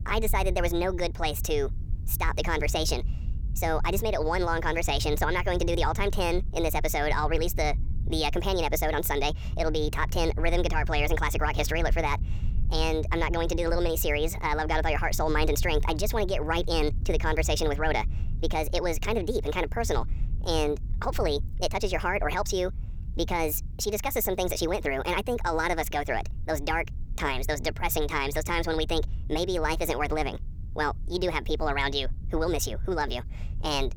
I decided there was no good place to stop the conversation, so I just made it one long conversation. So I'm not going to do the all-time ten in this episode. I'll release the the uh, companion episode on Sunday. It'll be top ten rhythm guitar players in classic rock history. Look for that and i'm not going to do the little mini series. Uh, love god with all your heart, soul, mind, and strength. i just want to get right in to the conversation with rhoda because it was kind of deep and kind of personal and hopefully it touches your heart or helps you because she discusses some things that she went through and i think a lot of us go through it. those dark times, those depressing times, those times when we think maybe life isn't worth living. well, you do have people around you. Who will miss you, who love you. And